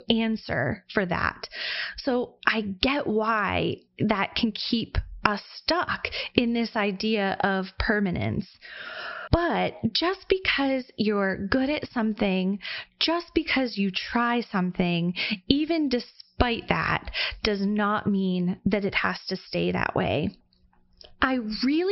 answer for that. So I get why that can keep us stuck in this idea of permanence. But just because you're good at something, just because you try something, even despite that, does not mean that it has to stay that way. I